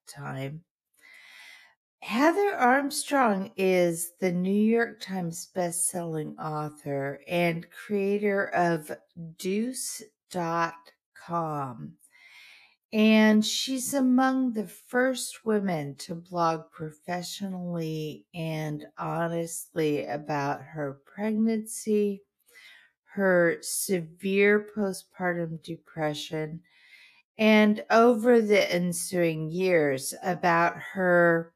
time. Heather Armstrong is the New York Times bestselling author and creator of Deuce.com. And she's among the first women to blog professionally and honestly about her pregnancy, her severe postpartum depression, and over the ensuing years about her